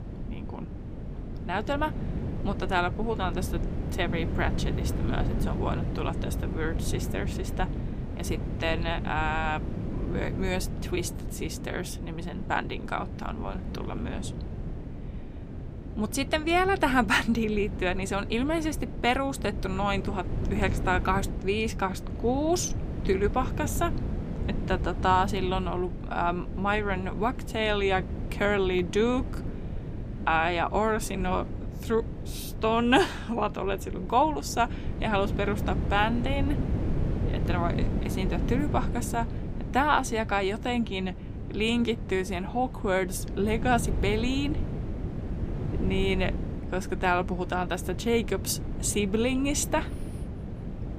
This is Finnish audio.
niinku, näytelmä. Mutta täällä puhutaan tästä Terry Pratchettista myös, että se on voinut tulla tästä Word Sistersista. Ja sitten ää, myö- myös Twisted Sisters-nimisen bändin kautta on voinut tulla myös. Mutta sitten vielä tähän bändiin liittyen, niin se on ilmeisesti perustettu noin 1985 1986 Tylypahkassa. Että tota, silloin on ollut ää, Myron Wagtail ja Curly Duke ää, ja Orsino Thru- Stone ovat olleet silloin koulussa ja halus perustaa bändin että ne voi esiintyä tylypahkassa. Ja tämä asia kai jotenkin linkittyy siihen Hogwarts Legacy-peliin, niin, koska täällä puhutaan tästä Jacob's siblingistä,